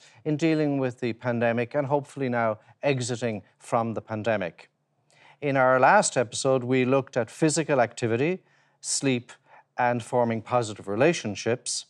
in dealing with the pandemic and hopefully now exiting from the pandemic. In our last episode, we looked at physical activity, sleep, and forming positive relationships.